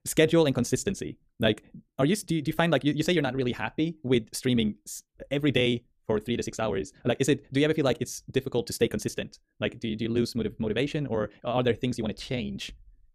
schedule and consistency like are you do, you do you find like you, you say you're not really happy with streaming every day for three to six hours like is it do you ever feel like it's difficult to stay consistent like do you, do you lose motive, motivation or are there things you want to change